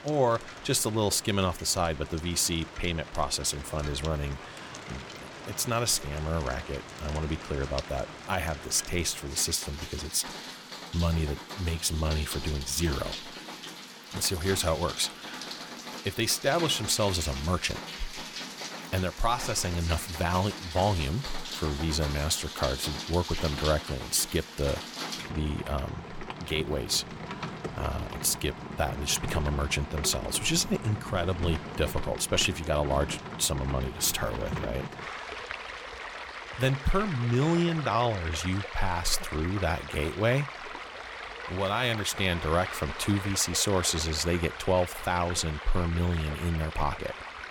or just a little skimming off the side but the vc payment processing fund is running it's not a scam or a racket i want to be clear about that i have distaste for the system because it's money that makes money for doing zero so here's how it works if they establish themselves as a merchant and they're processing enough val- volume for visa and mastercard to work with them directly and skip the the um gateways uh, and skip that and they just become a merchant themselves which is incredibly difficult especially if you got a large sum of money to start with right then per million dollars you pass through that gateway what i understand direct from two vc sources is they get 12000 per million in their pocket